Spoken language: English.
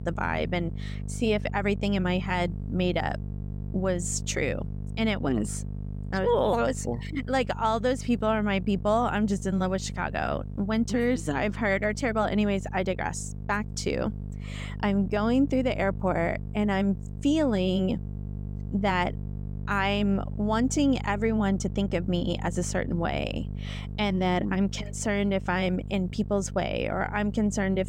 the vibe and see if everything in my head made up was true. And it was, mm. I was oh. almost, like all those people are my people. I'm just in love with Chicago. Winters, exactly. I've heard, are terrible. Anyways, I digress back to I'm going through the airport and I'm feeling that I'm wanting everyone to think of me as a certain way and that mm. I'm concerned if I'm in people's way or I'm concerned